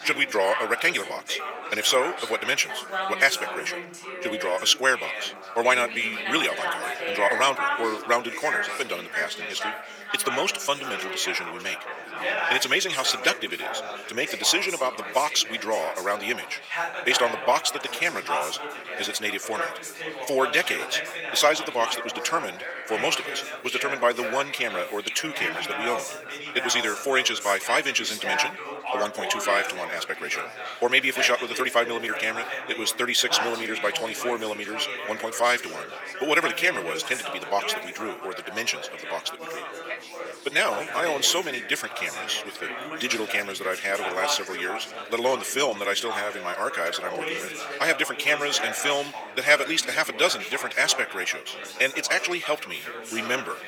Should we draw a rectangular box? And if so, of what dimensions? What aspect ratio? Should we draw a square box? Or why not be really avant garde and draw a round one or rounded corners? It's been done in the past in history. It's the most fundamental decision we make. And it's amazing how seductive it is to make the decision about the box we draw around the image based on the box that the camera draws as its native format. For decades, the size of the box that was determined for most of us was determined by the one camera or the two cameras that we owned. It was either 4 inches by 5 inches in dimension, a 1.25 to 1 aspect ratio or maybe if we shot with a thirty five millimeter camera it was thirty six millimeters by twenty four millimeters one point five to one but whatever the camera was tended to be the box that we drew or the dimensions of the box that we drew. but now i own so many different cameras with the digital cameras that i've had over the last several years let alone the film that i still have in my archives that i'm working with. I have different cameras and film that have at least a half a dozen different aspect ratios, and it's actually helped me remember